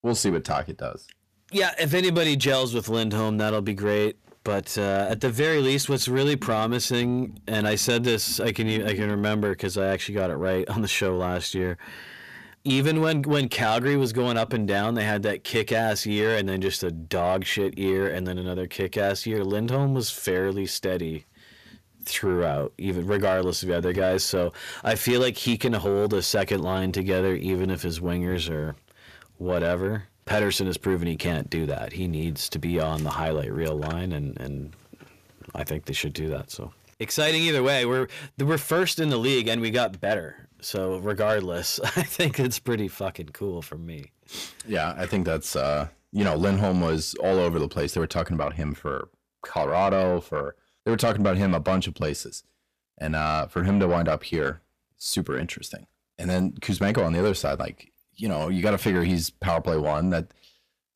we'll see what talk it does. Yeah, if anybody gels with Lindholm, that'll be great. But uh, at the very least, what's really promising—and I said this—I can I can remember because I actually got it right on the show last year. Even when, when Calgary was going up and down, they had that kick-ass year and then just a dog shit year and then another kick-ass year. Lindholm was fairly steady throughout, even regardless of the other guys. So I feel like he can hold a second line together, even if his wingers are whatever. Pedersen has proven he can't do that. He needs to be on the highlight real line, and and I think they should do that. So exciting either way. We're we're first in the league, and we got better. So regardless, I think it's pretty fucking cool for me. Yeah, I think that's uh you know, Lindholm was all over the place. They were talking about him for Colorado, for they were talking about him a bunch of places. And uh for him to wind up here, super interesting. And then Kuzmenko on the other side, like, you know, you gotta figure he's power play one that